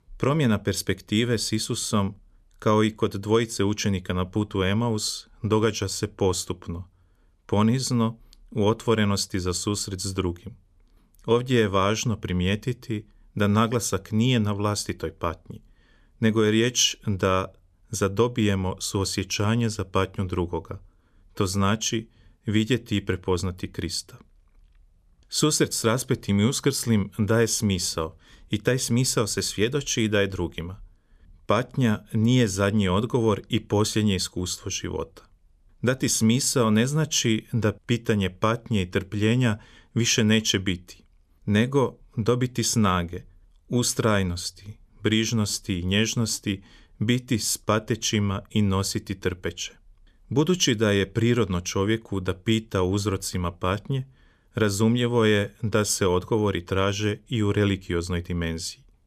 Promjena perspektive s Isusom, kao i kod dvojice učenika na putu Emaus, događa se postupno, ponizno u otvorenosti za susret s drugim. Ovdje je važno primijetiti da naglasak nije na vlastitoj patnji, nego je riječ da zadobijemo suosjećanje za patnju drugoga. To znači vidjeti i prepoznati Krista. Susret s raspetim i uskrslim daje smisao i taj smisao se svjedoči i daje drugima. Patnja nije zadnji odgovor i posljednje iskustvo života. Dati smisao ne znači da pitanje patnje i trpljenja više neće biti, nego dobiti snage, ustrajnosti, brižnosti i nježnosti, biti s patećima i nositi trpeće. Budući da je prirodno čovjeku da pita o uzrocima patnje, razumljivo je da se odgovori traže i u religioznoj dimenziji.